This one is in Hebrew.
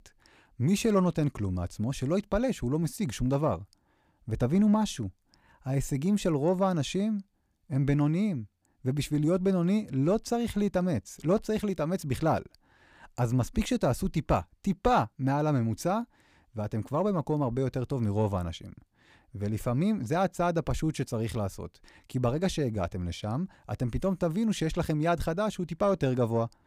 מי שלא נותן כלום מעצמו, שלא יתפלא שהוא לא משיג שום דבר. ותבינו משהו, ההישגים של רוב האנשים הם בינוניים, ובשביל להיות בינוני לא צריך להתאמץ, לא צריך להתאמץ בכלל. אז מספיק שתעשו טיפה, טיפה מעל הממוצע, ואתם כבר במקום הרבה יותר טוב מרוב האנשים. ולפעמים זה הצעד הפשוט שצריך לעשות. כי ברגע שהגעתם לשם, אתם פתאום תבינו שיש לכם יעד חדש שהוא טיפה יותר גבוה.